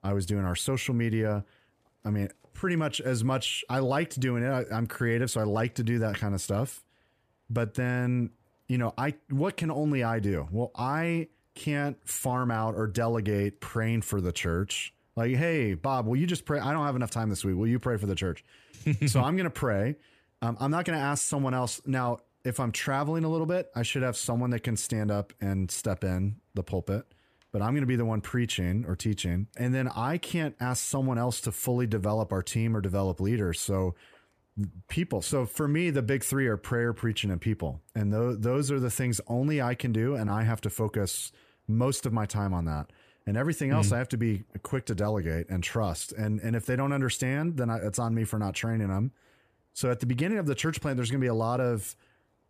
I was doing our social media. I mean, pretty much as much. I liked doing it. I, I'm creative, so I like to do that kind of stuff. But then, you know, I what can only I do? Well, I can't farm out or delegate praying for the church. Like, hey, Bob, will you just pray? I don't have enough time this week. Will you pray for the church? so I'm going to pray. Um, I'm not going to ask someone else. Now, if I'm traveling a little bit, I should have someone that can stand up and step in the pulpit. But I'm going to be the one preaching or teaching, and then I can't ask someone else to fully develop our team or develop leaders. So, people. So for me, the big three are prayer, preaching, and people, and those, those are the things only I can do. And I have to focus most of my time on that. And everything else, mm-hmm. I have to be quick to delegate and trust. And and if they don't understand, then I, it's on me for not training them. So at the beginning of the church plan, there's going to be a lot of